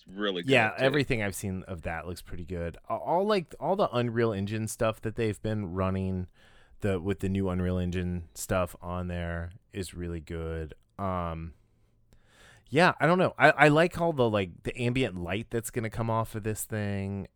really good. yeah. Too. Everything I've seen of that looks pretty good. All like all the Unreal Engine stuff that they've been running, the with the new Unreal Engine stuff on there is really good. Um, yeah i don't know I, I like all the like the ambient light that's going to come off of this thing